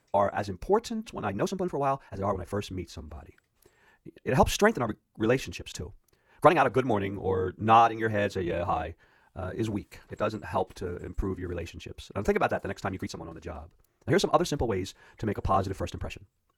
are as important when I know someone for a while as they are when I first meet somebody. It helps strengthen our re- relationships too. Grunting out a "Good morning" or nodding your head, say "Yeah, hi," uh, is weak. It doesn't help to improve your relationships. And think about that the next time you greet someone on the job. Now, here are some other simple ways to make a positive first impression.